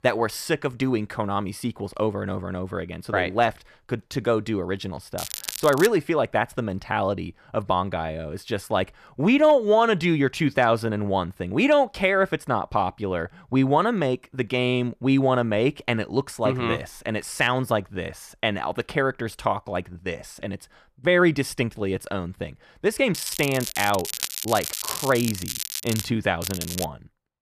that were sick of doing Konami sequels over and over and over again, so they right. left to go do original stuff. So I really feel like that's the mentality of Bungieo. Is just like we don't want to do your 2001 thing. We don't care if it's not popular. We want to make the game we want to make and it looks like mm-hmm. this and it sounds like this and all the characters talk like this and it's very distinctly its own thing. This game stands out like crazy in 2001.